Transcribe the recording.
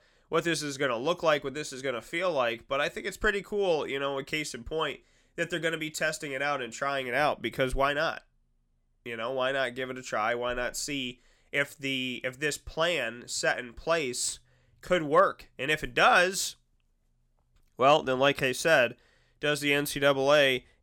what this is gonna look like what this is gonna feel like but i think it's pretty cool you know a case in point that they're gonna be testing it out and trying it out because why not you know why not give it a try why not see if the if this plan set in place could work and if it does well then like i said does the NCAA